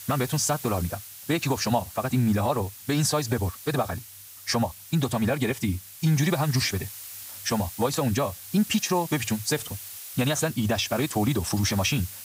من بهتون 100 دلار میدم به یکی گفت شما فقط این میله ها رو به این سایز ببر بده بغلی شما این دوتا میله رو گرفتی اینجوری به هم جوش بده شما وایسا اونجا این پیچ رو بپیچون سفت کن یعنی اصلا ایدش برای تولید و فروش ماشین